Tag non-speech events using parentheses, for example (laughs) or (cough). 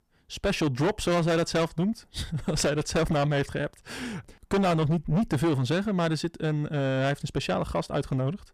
special drop, zoals hij dat zelf noemt. (laughs) Als hij dat zelf naam heeft gehad. Ik kan daar nog niet, niet te veel van zeggen, maar er zit een, uh, hij heeft een speciale gast uitgenodigd.